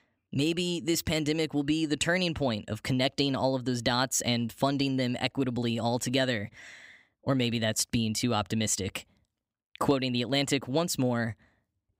Maybe this pandemic will be the turning point of connecting all of those dots and funding them equitably all together. Or maybe that's being too optimistic. Quoting The Atlantic once more.